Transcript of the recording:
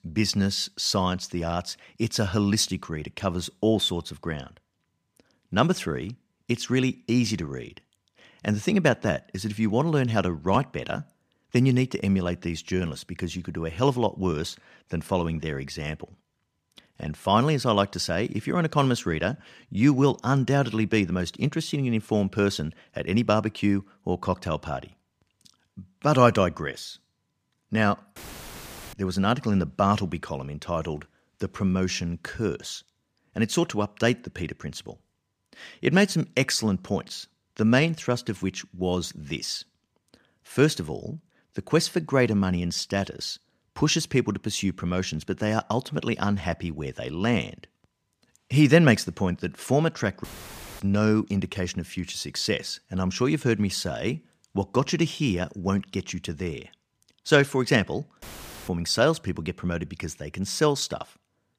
business, science, the arts. It's a holistic read, it covers all sorts of ground. Number three, it's really easy to read. And the thing about that is that if you want to learn how to write better, then you need to emulate these journalists because you could do a hell of a lot worse than following their example. And finally, as I like to say, if you're an economist reader, you will undoubtedly be the most interesting and informed person at any barbecue or cocktail party. But I digress. Now, there was an article in the Bartleby column entitled The Promotion Curse, and it sought to update the Peter Principle. It made some excellent points, the main thrust of which was this First of all, the quest for greater money and status pushes people to pursue promotions, but they are ultimately unhappy where they land. He then makes the point that former track record no indication of future success, and I'm sure you've heard me say, What got you to here won't get you to there. So, for example, performing salespeople get promoted because they can sell stuff.